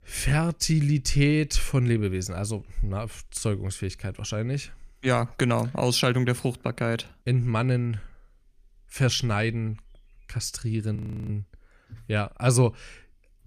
Fertilität von Lebewesen. Also eine Erzeugungsfähigkeit wahrscheinlich. Ja, genau. Ausschaltung der Fruchtbarkeit. Entmannen, verschneiden, kastrieren. Ja, also.